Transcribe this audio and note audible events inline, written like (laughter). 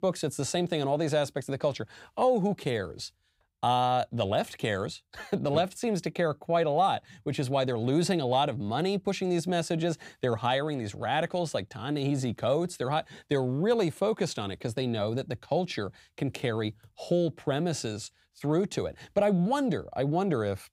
books. It's the same thing on all these aspects of the culture. Oh, who cares? Uh, the left cares. (laughs) the left seems to care quite a lot, which is why they're losing a lot of money pushing these messages. They're hiring these radicals like Kanye's coats. They're hot. they're really focused on it because they know that the culture can carry whole premises through to it. But I wonder. I wonder if